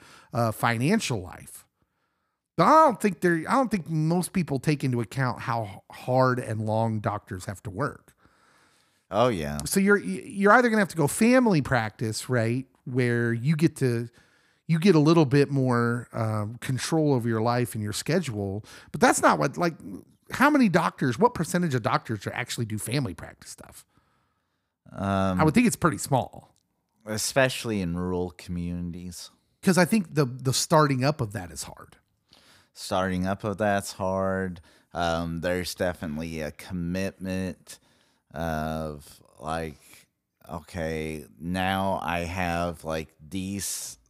financial life. But I don't think they I don't think most people take into account how hard and long doctors have to work. Oh yeah. So you're you're either going to have to go family practice, right, where you get to you get a little bit more uh, control over your life and your schedule. But that's not what. Like, how many doctors? What percentage of doctors are actually do family practice stuff? Um, I would think it's pretty small, especially in rural communities. Because I think the the starting up of that is hard. Starting up of that's hard. Um, there's definitely a commitment. Of, like, okay, now I have like these,